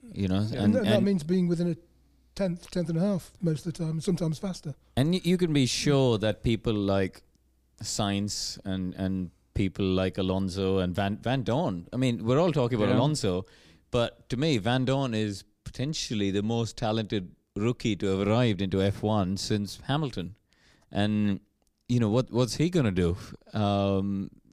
You know, yeah. and, and, that and that means being within a. Tenth, tenth and a half, most of the time. Sometimes faster. And you can be sure that people like science and and people like Alonso and Van Van Don, I mean, we're all talking about yeah. Alonso, but to me, Van Dorn is potentially the most talented rookie to have arrived into F one since Hamilton. And you know what? What's he gonna do? Um,